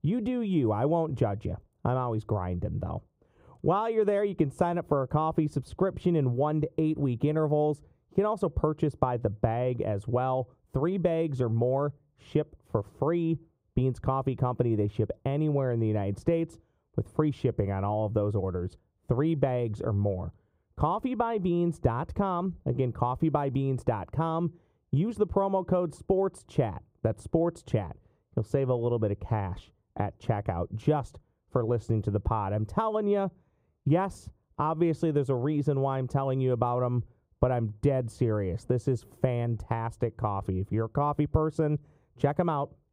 you do you. I won't judge you. I'm always grinding, though. While you're there, you can sign up for a coffee subscription in one to eight week intervals. You can also purchase by the bag as well. Three bags or more ship for free. Beans Coffee Company, they ship anywhere in the United States with free shipping on all of those orders. Three bags or more coffeebybeans.com again coffeebybeans.com use the promo code SPORTSCHAT, chat that's sports chat you'll save a little bit of cash at checkout just for listening to the pod i'm telling you yes obviously there's a reason why i'm telling you about them but i'm dead serious this is fantastic coffee if you're a coffee person check them out